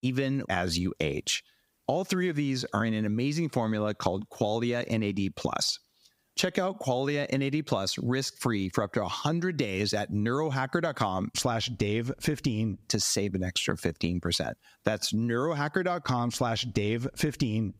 even as you age. All three of these are in an amazing formula called Qualia NAD. Check out Qualia NAD risk free for up to 100 days at neurohacker.com slash Dave 15 to save an extra 15%. That's neurohacker.com slash Dave 15,